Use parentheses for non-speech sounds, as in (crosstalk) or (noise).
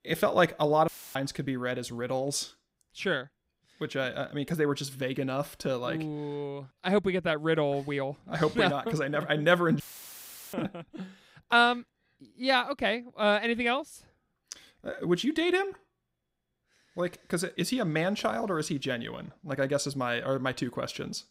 it felt like a lot lines could be read as riddles. Sure. Which I, I mean, because they were just vague enough to like. Ooh, I hope we get that riddle wheel. I hope we're (laughs) no. not, because I never, I never enjoy um yeah okay uh anything else uh, would you date him like because is he a man child or is he genuine like i guess is my are my two questions